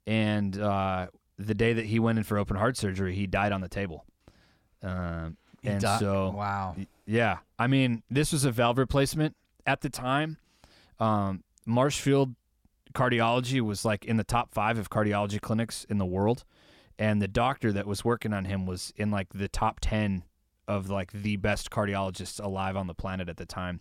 and uh, the day that he went in for open heart surgery he died on the table uh, he and di- so wow yeah i mean this was a valve replacement at the time um, marshfield cardiology was like in the top five of cardiology clinics in the world and the doctor that was working on him was in like the top 10 of like the best cardiologists alive on the planet at the time